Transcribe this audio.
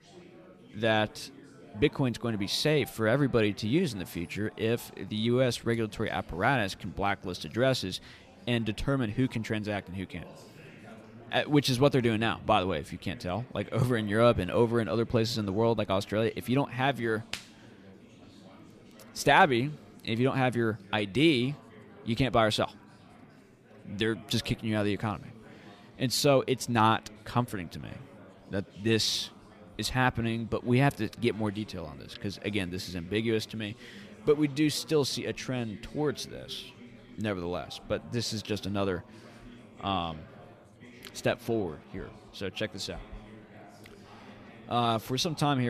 that Bitcoin's going to be safe for everybody to use in the future if the U.S. regulatory apparatus can blacklist addresses and determine who can transact and who can't, At, which is what they're doing now, by the way, if you can't tell. Like over in Europe and over in other places in the world, like Australia, if you don't have your. Stabby, if you don't have your ID, you can't buy or sell. They're just kicking you out of the economy. And so it's not comforting to me that this is happening, but we have to get more detail on this because, again, this is ambiguous to me, but we do still see a trend towards this, nevertheless. But this is just another um, step forward here. So check this out. Uh, for some time